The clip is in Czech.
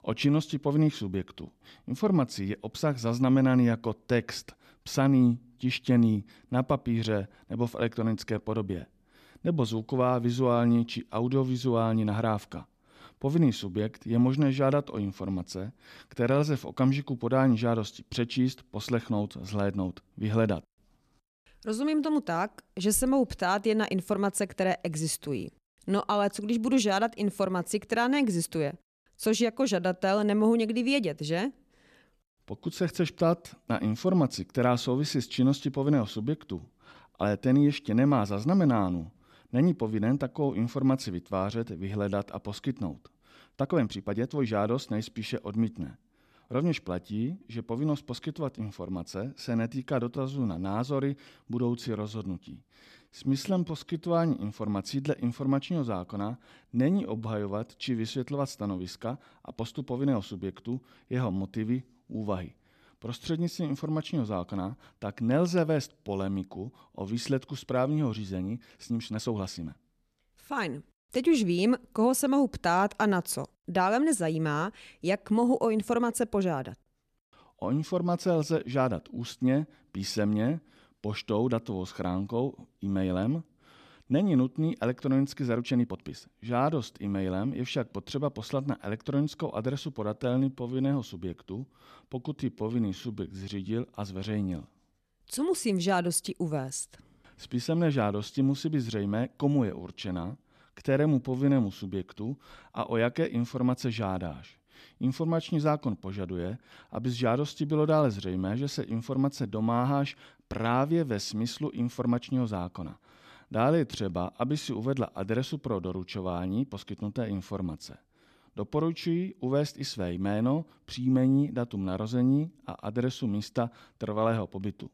o činnosti povinných subjektů. Informací je obsah zaznamenaný jako text, psaný, tištěný, na papíře nebo v elektronické podobě. Nebo zvuková, vizuální či audiovizuální nahrávka. Povinný subjekt je možné žádat o informace, které lze v okamžiku podání žádosti přečíst, poslechnout, zhlédnout, vyhledat. Rozumím tomu tak, že se mohu ptát jen na informace, které existují. No ale co když budu žádat informaci, která neexistuje? Což jako žadatel nemohu někdy vědět, že? Pokud se chceš ptát na informaci, která souvisí s činnosti povinného subjektu, ale ten ještě nemá zaznamenánu, není povinen takovou informaci vytvářet, vyhledat a poskytnout. V takovém případě tvůj žádost nejspíše odmítne. Rovněž platí, že povinnost poskytovat informace se netýká dotazu na názory budoucí rozhodnutí. Smyslem poskytování informací dle informačního zákona není obhajovat či vysvětlovat stanoviska a postupovinného subjektu, jeho motivy, úvahy. Prostřednictvím informačního zákona tak nelze vést polemiku o výsledku správního řízení, s nímž nesouhlasíme. Fajn. Teď už vím, koho se mohu ptát a na co. Dále mě zajímá, jak mohu o informace požádat. O informace lze žádat ústně, písemně, poštou, datovou schránkou, e-mailem. Není nutný elektronicky zaručený podpis. Žádost e-mailem je však potřeba poslat na elektronickou adresu podatelny povinného subjektu, pokud ji povinný subjekt zřídil a zveřejnil. Co musím v žádosti uvést? Z písemné žádosti musí být zřejmé, komu je určena kterému povinnému subjektu a o jaké informace žádáš. Informační zákon požaduje, aby z žádosti bylo dále zřejmé, že se informace domáháš právě ve smyslu informačního zákona. Dále je třeba, aby si uvedla adresu pro doručování poskytnuté informace. Doporučuji uvést i své jméno, příjmení, datum narození a adresu místa trvalého pobytu